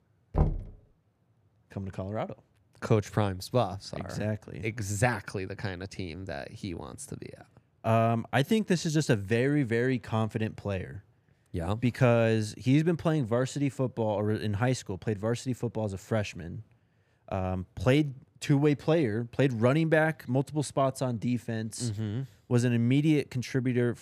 Come to Colorado. Coach Prime's boss. Exactly. Are exactly the kind of team that he wants to be at. Um, I think this is just a very, very confident player. Yeah. Because he's been playing varsity football or in high school, played varsity football as a freshman, um, played two way player, played running back multiple spots on defense, mm-hmm. was an immediate contributor